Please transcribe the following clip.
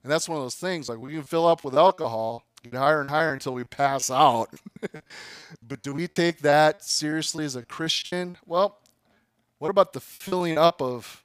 And that's one of those things like we can fill up with alcohol, get higher and higher until we pass out. but do we take that seriously as a Christian? Well, what about the filling up of